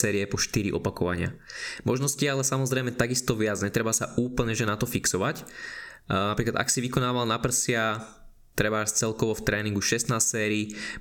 po 4 opakovania. Možnosti ale samozrejme takisto viac, netreba sa úplne že na to fixovať. Napríklad ak si vykonával na prsia, trebaš celkovo v tréningu 16 sérií,